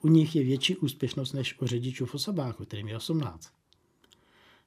u nich je větší úspěšnost než u řidičů v osobách, kterým je 18.